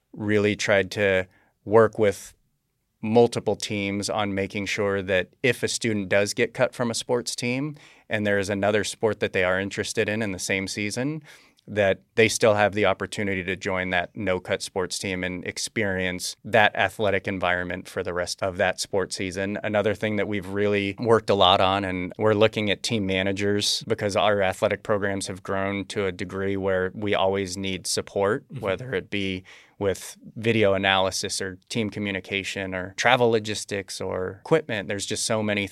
really tried to work with multiple teams on making sure that if a student does get cut from a sports team and there is another sport that they are interested in in the same season. That they still have the opportunity to join that no cut sports team and experience that athletic environment for the rest of that sports season. Another thing that we've really worked a lot on, and we're looking at team managers because our athletic programs have grown to a degree where we always need support, mm-hmm. whether it be with video analysis or team communication or travel logistics or equipment. There's just so many